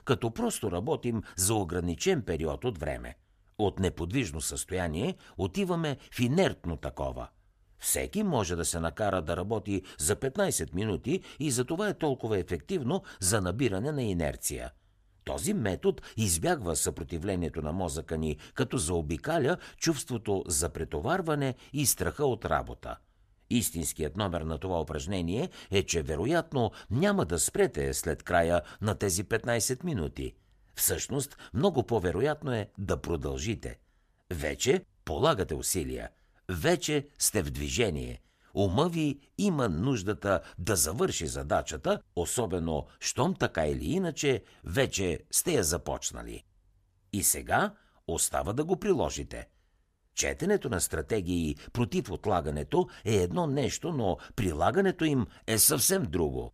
като просто работим за ограничен период от време. От неподвижно състояние отиваме в инертно такова. Всеки може да се накара да работи за 15 минути и за това е толкова ефективно за набиране на инерция. Този метод избягва съпротивлението на мозъка ни, като заобикаля чувството за претоварване и страха от работа. Истинският номер на това упражнение е, че вероятно няма да спрете след края на тези 15 минути. Всъщност, много по-вероятно е да продължите. Вече полагате усилия. Вече сте в движение. Ума ви има нуждата да завърши задачата, особено щом така или иначе вече сте я започнали. И сега остава да го приложите. Четенето на стратегии против отлагането е едно нещо, но прилагането им е съвсем друго.